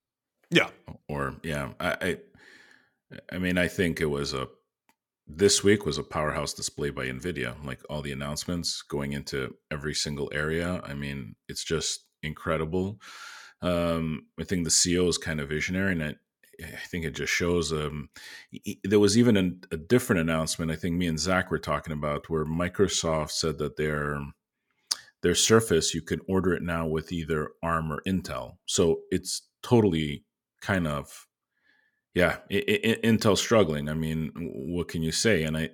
yeah. Or, or yeah. I, I. I mean, I think it was a. This week was a powerhouse display by Nvidia. Like all the announcements going into every single area. I mean, it's just incredible. Um, I think the CEO is kind of visionary, and I, I think it just shows. Um, e- there was even a, a different announcement. I think me and Zach were talking about where Microsoft said that they're. Their surface, you can order it now with either ARM or Intel. So it's totally kind of, yeah, it, it, Intel struggling. I mean, what can you say? And